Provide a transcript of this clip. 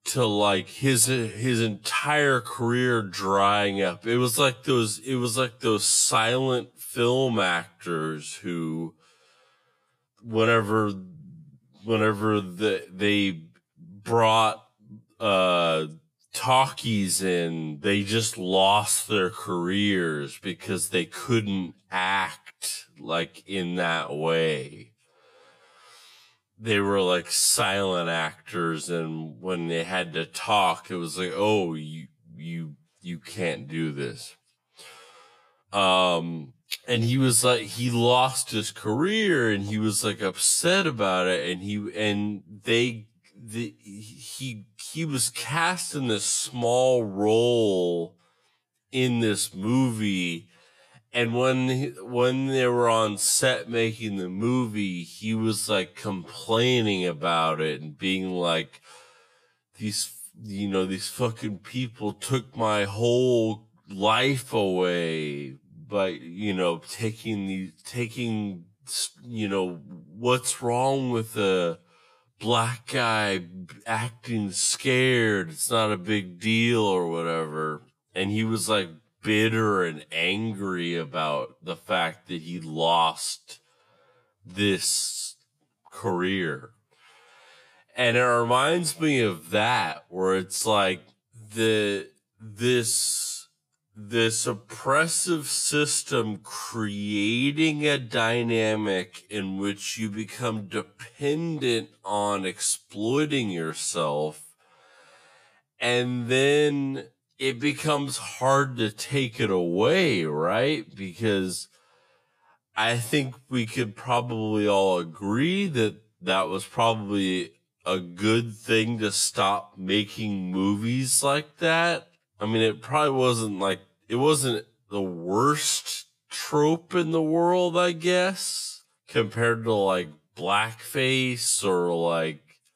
to like his his entire career drying up. It was like those it was like those silent film actors who, whenever whenever the, they brought uh, talkies in, they just lost their careers because they couldn't act like in that way. They were like silent actors, and when they had to talk, it was like oh you you you can't do this. Um, and he was like he lost his career, and he was like upset about it. And he and they the, he he was cast in this small role in this movie. And when, when they were on set making the movie, he was like complaining about it and being like, these, you know these fucking people took my whole life away by you know, taking, the, taking you know, what's wrong with a black guy acting scared? It's not a big deal or whatever." And he was like bitter and angry about the fact that he lost this career. And it reminds me of that, where it's like the, this, this oppressive system creating a dynamic in which you become dependent on exploiting yourself. And then it becomes hard to take it away, right? Because I think we could probably all agree that that was probably a good thing to stop making movies like that. I mean, it probably wasn't like, it wasn't the worst trope in the world, I guess, compared to like blackface or like